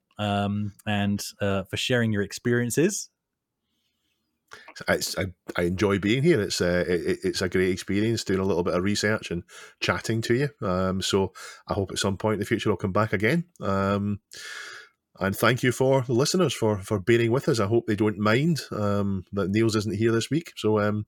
and uh, for sharing your experiences. I, I, I enjoy being here. It's a, it, it's a great experience doing a little bit of research and chatting to you. Um, so I hope at some point in the future I'll come back again. Um, and thank you for the listeners for for being with us. I hope they don't mind um that Neil's isn't here this week. So, um